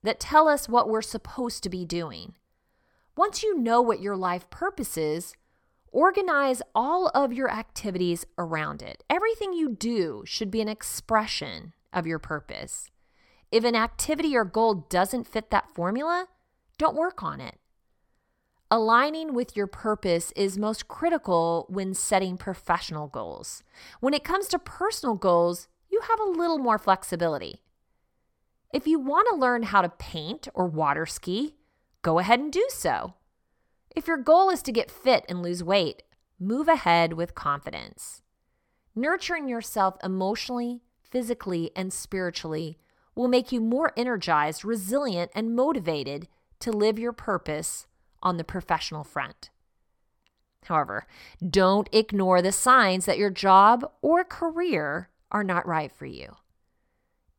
that tell us what we're supposed to be doing. Once you know what your life purpose is, organize all of your activities around it. Everything you do should be an expression of your purpose. If an activity or goal doesn't fit that formula, don't work on it. Aligning with your purpose is most critical when setting professional goals. When it comes to personal goals, you have a little more flexibility. If you want to learn how to paint or water ski, go ahead and do so. If your goal is to get fit and lose weight, move ahead with confidence. Nurturing yourself emotionally, physically, and spiritually will make you more energized, resilient, and motivated to live your purpose. On the professional front. However, don't ignore the signs that your job or career are not right for you.